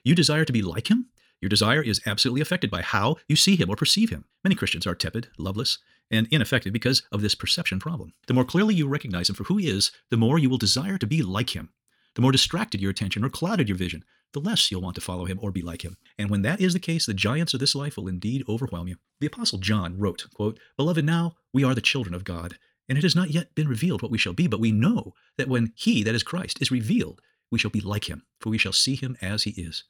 you desire to be like him, your desire is absolutely affected by how you see him or perceive him. Many Christians are tepid, loveless, and ineffective because of this perception problem. The more clearly you recognize him for who he is, the more you will desire to be like him. The more distracted your attention or clouded your vision, the less you'll want to follow him or be like him. And when that is the case, the giants of this life will indeed overwhelm you. The Apostle John wrote, quote, Beloved, now we are the children of God, and it has not yet been revealed what we shall be, but we know that when he that is Christ is revealed, we shall be like him, for we shall see him as he is.